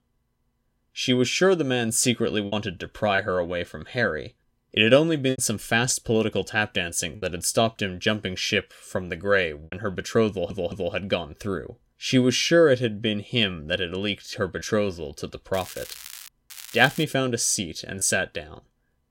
She was sure the man secretly wanted to pry her away from Harry it had only been some fast political tap dancing that had stopped him jumping ship from the gray when her betrothal had gone through she was sure it had been him that had leaked her betrothal to the prophet. daphne found a seat and sat down